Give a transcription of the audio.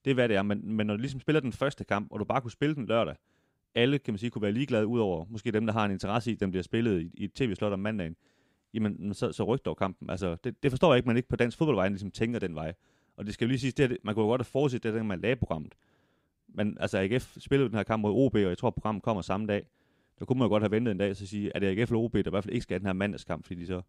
Det er hvad det er, men, men, når du ligesom spiller den første kamp, og du bare kunne spille den lørdag, alle kan man sige kunne være ligeglade ud over, måske dem der har en interesse i, dem bliver spillet i, i tv slot om mandagen. Jamen så, så over kampen. Altså, det, det, forstår jeg ikke, man ikke på dansk fodboldvej ligesom tænker den vej. Og det skal jo lige sige, at det, man kunne godt have forudset det, der man programmet. Men altså, AGF spillede den her kamp mod OB, og jeg tror, at programmet kommer samme dag. Der da kunne man jo godt have ventet en dag, så at sige, at AGF eller OB, der i hvert fald ikke skal have den her mandagskamp, fordi de så